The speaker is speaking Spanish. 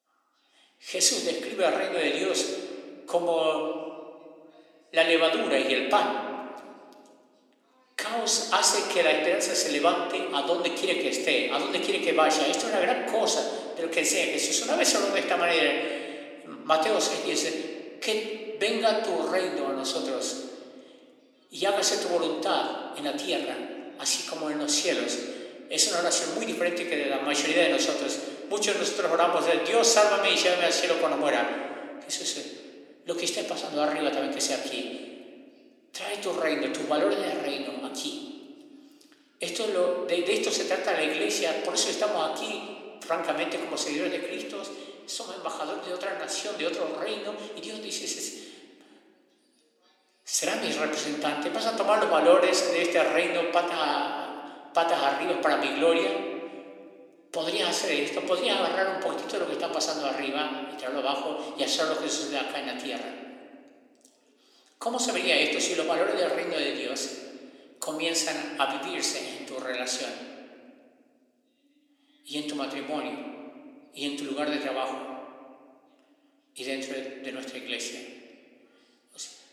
Jesús describe al reino de Dios como la levadura y el pan. Caos hace que la esperanza se levante a donde quiere que esté, a donde quiere que vaya. Esto es una gran cosa de lo que enseña Jesús. Una vez oró de esta manera, Mateo 6 dice, que venga tu reino a nosotros y hágase tu voluntad en la tierra, así como en los cielos. Es una oración muy diferente que de la mayoría de nosotros. Muchos de nosotros oramos de Dios, sálvame y llévame al cielo cuando muera. Jesús, lo que esté pasando arriba también que sea aquí. Trae tu reino, tus valores de reino aquí. Esto es lo, de, de esto se trata la iglesia, por eso estamos aquí, francamente, como seguidores de Cristo. Somos embajadores de otra nación, de otro reino. Y Dios dice: Será mi representante. Vas a tomar los valores de este reino patas, a, patas arriba para mi gloria. Podrías hacer esto, podrías agarrar un poquitito de lo que está pasando arriba y traerlo abajo y hacer lo que sucede acá en la tierra. ¿Cómo sabería esto si los valores del reino de Dios comienzan a vivirse en tu relación y en tu matrimonio y en tu lugar de trabajo y dentro de, de nuestra iglesia?